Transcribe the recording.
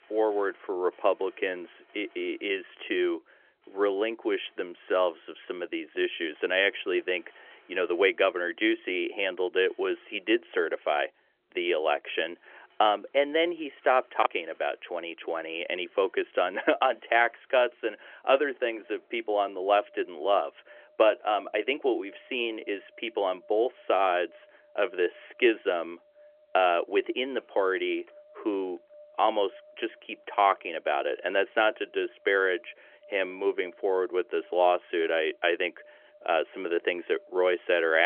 forward for Republicans is to relinquish themselves of some of these issues, and I actually think you know the way Governor Ducey handled it was he did certify the election. Um, and then he stopped talking about 2020, and he focused on on tax cuts and other things that people on the left didn't love. But um, I think what we've seen is people on both sides of this schism uh, within the party who almost just keep talking about it. And that's not to disparage him moving forward with this lawsuit. I I think uh, some of the things that Roy said are